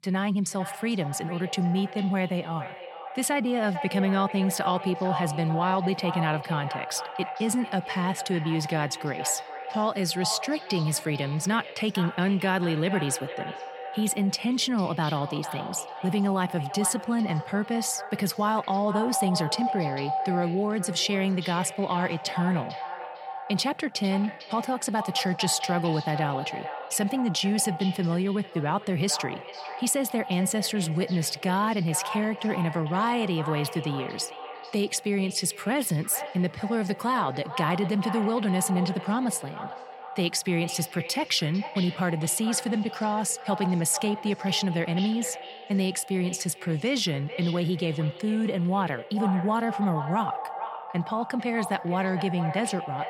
Denying himself freedoms in order to meet them where they are. This idea of becoming all things to all people has been wildly taken out of context. It isn't a path to abuse God's grace. Paul is restricting his freedoms, not taking ungodly liberties with them. He's intentional about all these things, living a life of discipline and purpose, because while all those things are temporary, the rewards of sharing the gospel are eternal. In chapter 10, Paul talks about the church's struggle with idolatry, something the Jews have been familiar with throughout their history. He says their ancestors witnessed God and His character in a variety of ways through the years. They experienced His presence in the pillar of the cloud that guided them through the wilderness and into the promised land. They experienced His protection when He parted the seas for them to cross, helping them escape the oppression of their enemies. And they experienced His provision in the way He gave them food and water, even water from a rock. And Paul compares that water giving desert rock